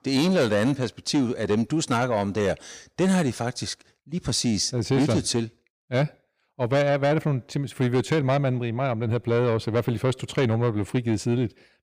det ene eller det andet perspektiv af dem, du snakker om der, den har de faktisk lige præcis lyttet sige til. Ja, og hvad er, hvad er det for nogle fordi vi har talt meget med Anne-Marie om den her plade også, i hvert fald de første to-tre numre, blev frigivet sidst.